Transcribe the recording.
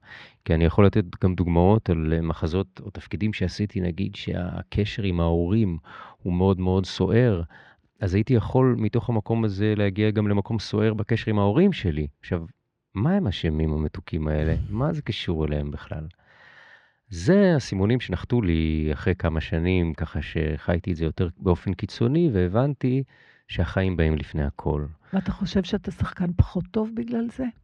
כי אני יכול לתת גם דוגמאות על מחזות או תפקידים שעשיתי, נגיד שהקשר עם ההורים הוא מאוד מאוד סוער, אז הייתי יכול מתוך המקום הזה להגיע גם למקום סוער בקשר עם ההורים שלי. עכשיו, מה הם השמים המתוקים האלה? מה זה קשור אליהם בכלל? זה הסימונים שנחתו לי אחרי כמה שנים, ככה שחייתי את זה יותר באופן קיצוני, והבנתי שהחיים באים לפני הכול. אתה חושב שאתה שחקן פחות טוב בגלל זה?